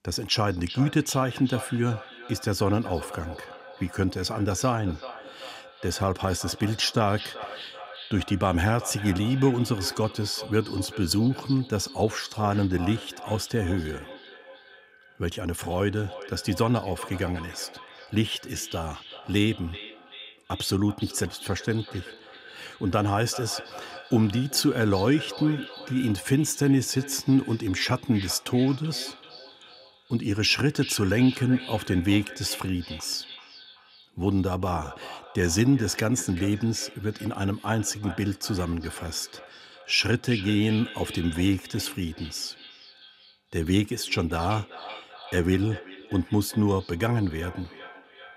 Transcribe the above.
Das entscheidende Gütezeichen dafür ist der Sonnenaufgang. Wie könnte es anders sein? Deshalb heißt es bildstark, durch die barmherzige Liebe unseres Gottes wird uns besuchen das aufstrahlende Licht aus der Höhe. Welch eine Freude, dass die Sonne aufgegangen ist. Licht ist da, Leben. Absolut nicht selbstverständlich. Und dann heißt es, um die zu erleuchten, die in Finsternis sitzen und im Schatten des Todes, und ihre Schritte zu lenken auf den Weg des Friedens. Wunderbar, der Sinn des ganzen Lebens wird in einem einzigen Bild zusammengefasst. Schritte gehen auf dem Weg des Friedens. Der Weg ist schon da, er will und muss nur begangen werden.